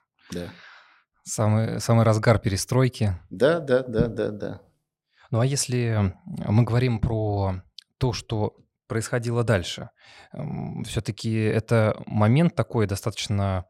Да. Самый, самый разгар перестройки. Да, да, да, да, да. Ну а если мы говорим про то, что происходило дальше, все-таки это момент такой достаточно